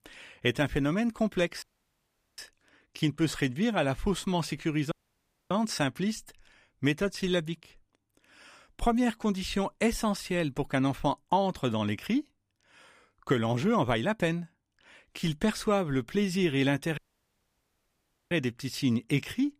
est un phénomène complexe, qui ne peut se réduire à la faussement sécurisante, simpliste, méthode syllabique. Première condition essentielle pour qu'un enfant entre dans l'écrit, que l'enjeu en vaille la peine, qu'il perçoive le plaisir et l'intérêt des petits signes écrits,